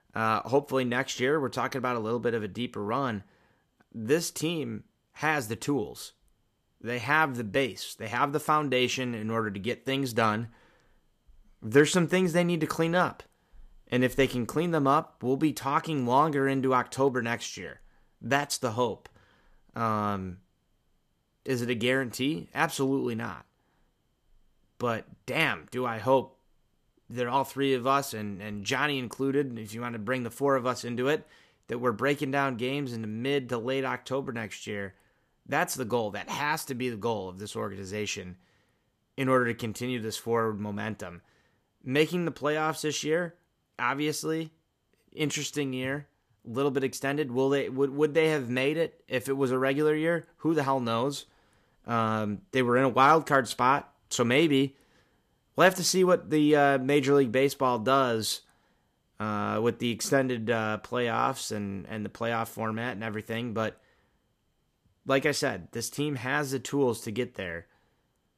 hopefully, next year we're talking about a little bit of a deeper run. This team has the tools, they have the base, they have the foundation in order to get things done. There's some things they need to clean up. And if they can clean them up, we'll be talking longer into October next year. That's the hope. Um, is it a guarantee? Absolutely not. But damn, do I hope that all three of us and, and Johnny included, if you want to bring the four of us into it, that we're breaking down games in the mid to late October next year, that's the goal. that has to be the goal of this organization in order to continue this forward momentum. Making the playoffs this year, obviously, interesting year, a little bit extended. Will they would, would they have made it if it was a regular year? Who the hell knows? Um, they were in a wild card spot so maybe we'll have to see what the uh, major league baseball does uh, with the extended uh, playoffs and, and the playoff format and everything. but like i said, this team has the tools to get there.